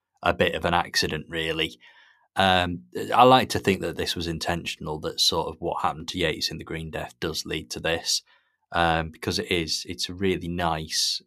a bit of an accident, really. Um I like to think that this was intentional, that sort of what happened to Yates in the Green Death does lead to this. Um, because it is it's a really nice